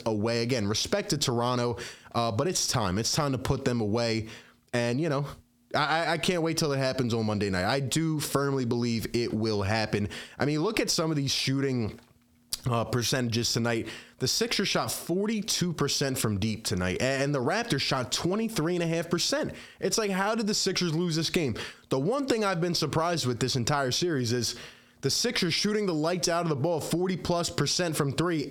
away. Again, respect to Toronto, uh, but it's time. It's time to put them away. And, you know, I I can't wait till it happens on Monday night. I do firmly believe it will happen. I mean, look at some of these shooting uh percentages tonight. The Sixers shot 42% from deep tonight, and the Raptors shot 23.5%. It's like, how did the Sixers lose this game? The one thing I've been surprised with this entire series is the Sixers shooting the lights out of the ball, forty plus percent from three